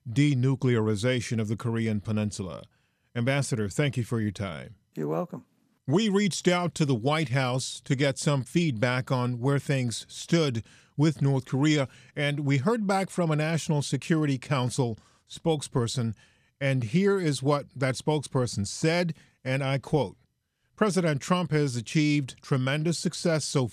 denuclearization of the Korean Peninsula. Ambassador, thank you for your time. You're welcome. We reached out to the White House to get some feedback on where things stood with North Korea, and we heard back from a National Security Council spokesperson, and here is what that spokesperson said, and I quote. President Trump has achieved tremendous success so